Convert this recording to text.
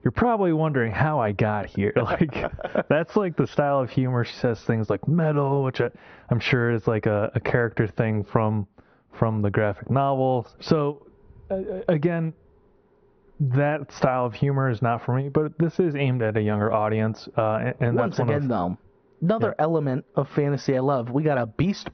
You're probably wondering how I got here. Like, that's like the style of humor. She says things like "metal," which I, I'm sure is like a, a character thing from from the graphic novel. So, again, that style of humor is not for me. But this is aimed at a younger audience. Uh, and once that's once again, of, though, another yeah. element of fantasy I love. We got a Beast